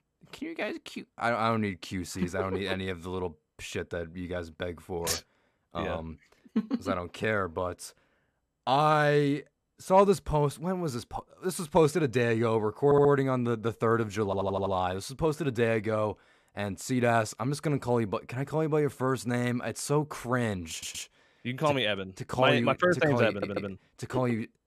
Can you guys queue? I I don't need QCs. I don't need any of the little shit that you guys beg for. because yeah. um, I don't care. But I. Saw this post. When was this po- this was posted a day ago, recording on the third of July. This was posted a day ago. And CDAS, I'm just gonna call you but by- can I call you by your first name? It's so cringe. You can call to- me Evan. To call my, you- my first name you- To call you